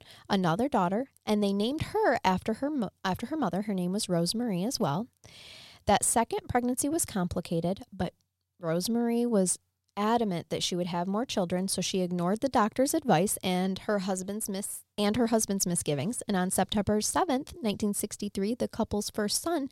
another daughter, and they named her after her after her mother. Her name was Rosemary as well. That second pregnancy was complicated, but Rosemary was adamant that she would have more children so she ignored the doctor's advice and her husband's mis- and her husband's misgivings and on september 7th 1963 the couple's first son